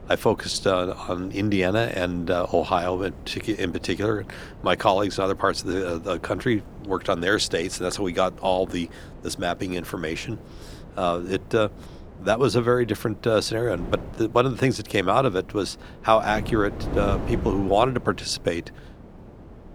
I focused uh, on Indiana and uh, Ohio in particular. My colleagues in other parts of the, uh, the country worked on their states, and that's how we got all the, this mapping information. Uh, it, uh, that was a very different uh, scenario. But the, one of the things that came out of it was how accurate uh, people who wanted to participate